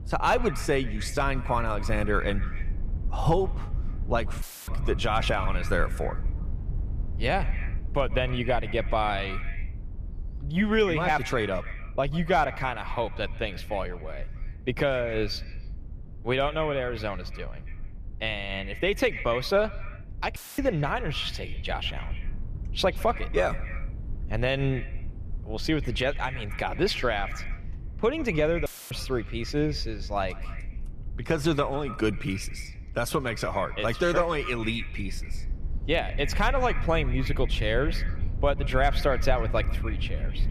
So I would say you sign Quan Alexander and hope, like, fuck, that Josh Allen is there at four. Yeah. But then you got to get by. You really you have, to have to trade up. To, like, you got to kind of hope that things fall your way because we don't know what Arizona's doing. And if they take Bosa, I could see the Niners just taking Josh Allen. Just like, fuck it. Yeah. And then we'll see what the jet i mean god this draft putting together the first three pieces is like because they're the only good pieces that's what makes it hard like they're true. the only elite pieces yeah it's kind of like playing musical chairs but the draft starts out with like three chairs